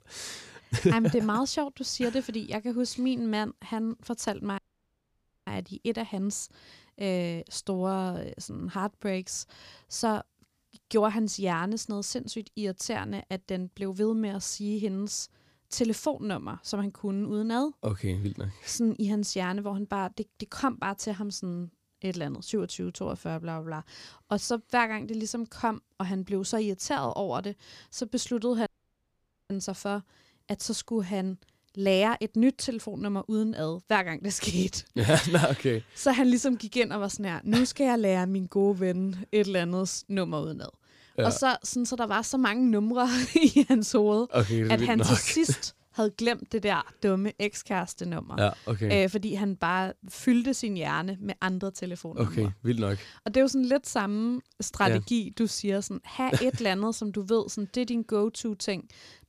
Ej, men det er meget sjovt, du siger det, fordi jeg kan huske, at min mand han fortalte mig, at i et af hans øh, store heartbreaks, så gjorde hans hjerne sådan noget sindssygt irriterende, at den blev ved med at sige hendes telefonnummer, som han kunne uden ad. Okay, vildt nok. Sådan i hans hjerne, hvor han bare, det, det kom bare til ham sådan et eller andet, 27, 42, bla, bla bla Og så hver gang det ligesom kom, og han blev så irriteret over det, så besluttede han sig for, at så skulle han lære et nyt telefonnummer uden ad, hver gang det skete. Yeah, okay. Så han ligesom gik ind og var sådan her, Nu skal jeg lære min gode ven et eller andet nummer uden ad. Yeah. Og så sådan, så der var så mange numre i hans hoved, okay, at han nok. til sidst havde glemt det der dumme eks-kærestenummer. Ja, okay. øh, fordi han bare fyldte sin hjerne med andre telefoner. Okay, nok. Og det er jo sådan lidt samme strategi, ja. du siger. have et eller andet, som du ved, sådan, det er din go-to-ting.